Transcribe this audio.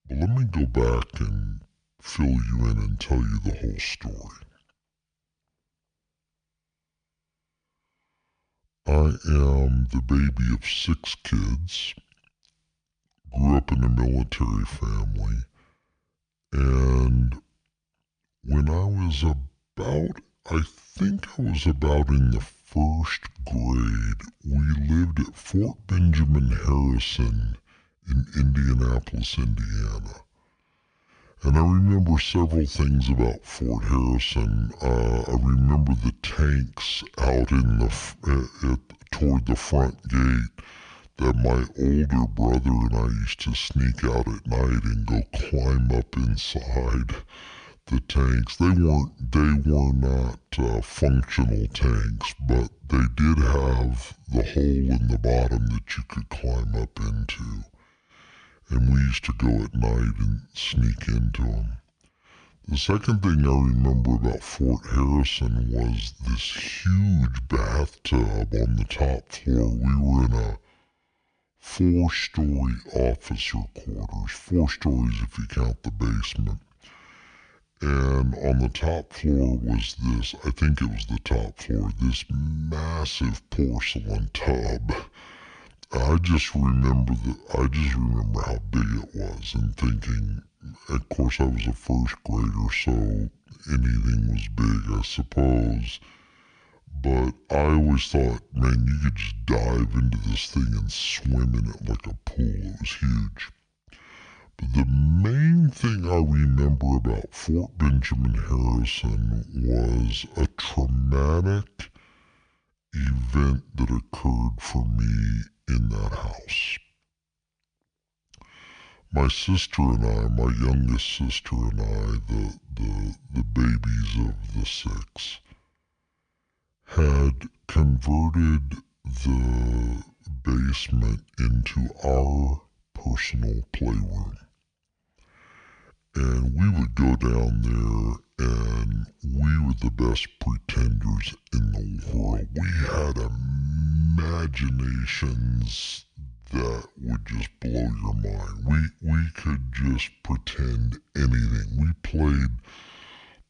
But let me go back and fill you in and tell you the whole story. I am the baby of six kids grew up in a military family and when i was about i think i was about in the first grade we lived at fort benjamin harrison in indianapolis indiana and i remember several things about fort harrison uh, i remember the tanks out in the at, at toward the front gate that my older brother and i used to sneak out at night and go climb up inside the tanks they weren't they were not uh, functional tanks but they did have the hole in the bottom that you could climb up into and we used to go at night and sneak into them the second thing i remember about fort harrison was this huge bathtub on the top floor we were in a four story officer quarters four stories if you count the basement and on the top floor was this i think it was the top floor this massive porcelain tub i just remember the i just remember how big it was and thinking of course i was a first grader so anything was big i suppose but i always thought man you could just dive into this thing and swim in it like a pool it was huge but the main thing I remember about Fort Benjamin Harrison was a traumatic event that occurred for me in that house. My sister and I, my youngest sister and I, the the the babies of the six had converted the basement into our personal playroom. And we would go down there and we were the best pretenders in the world. We had imaginations that would just blow your mind. We we could just pretend anything. We played